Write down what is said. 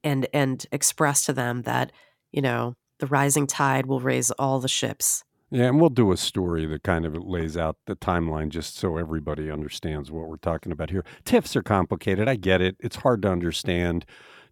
and and express to them that, you know, the rising tide will raise all the ships. Yeah, and we'll do a story that kind of lays out the timeline just so everybody understands what we're talking about here. Tiffs are complicated. I get it. It's hard to understand.